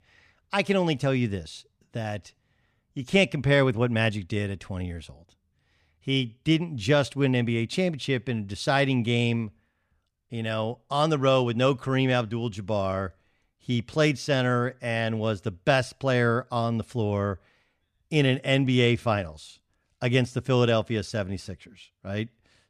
I can only tell you this that you can't compare with what Magic did at 20 years old. He didn't just win an NBA championship in a deciding game, you know, on the road with no Kareem Abdul Jabbar he played center and was the best player on the floor in an NBA finals against the Philadelphia 76ers right